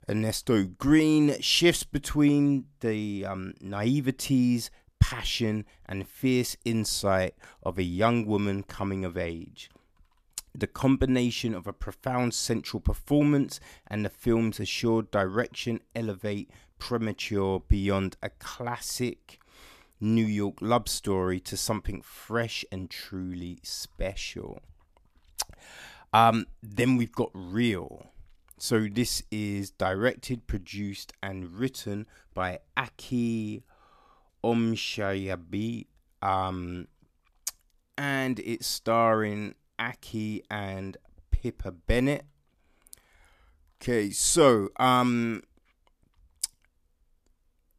Ernesto Green, shifts between the um, naiveties, passion, and fierce insight of a young woman coming of age. The combination of a profound central performance and the film's assured direction elevate premature beyond a classic. New York love story to something fresh and truly special. Um then we've got real. So this is directed, produced and written by Aki Omshayabi. Um and it's starring Aki and Pippa Bennett. Okay, so um